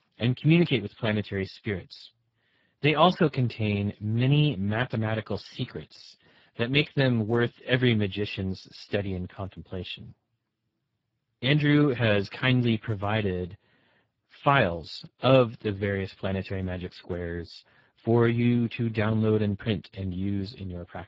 and communicate with planetary spirits. They also contain many mathematical secrets that make them worth every magician's study and contemplation. Andrew has kindly provided files of the various planetary magic squares. For you to download and print and use in your